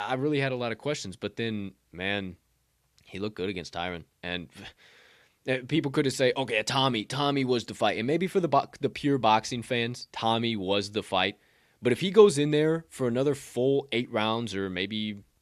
I really had a lot of questions, but then man. He looked good against Tyron, and people could have say, "Okay, Tommy, Tommy was the fight." And maybe for the bo- the pure boxing fans, Tommy was the fight. But if he goes in there for another full eight rounds, or maybe